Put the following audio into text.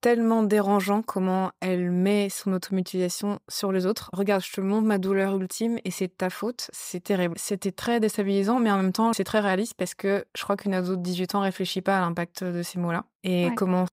tellement dérangeant comment elle met son automutilisation sur les autres. Regarde, je te montre ma douleur ultime et c'est de ta faute, c'est terrible. C'était très déstabilisant, mais en même temps, c'est très réaliste parce que je crois qu'une ado de 18 ans réfléchit pas à l'impact de ces mots-là et ouais. comment